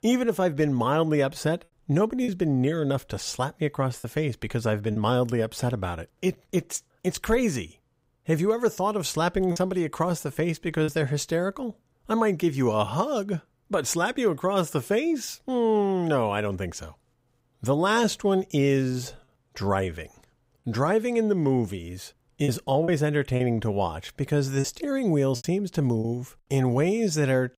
even if I've been mildly upset, nobody's been near enough to slap me across the face because I've been mildly upset about it. it it's, it's crazy. Have you ever thought of slapping somebody across the face because they're hysterical? I might give you a hug, but slap you across the face? Mm, no, I don't think so. The last one is driving. Driving in the movies is always entertaining to watch because the steering wheel seems to move in ways that are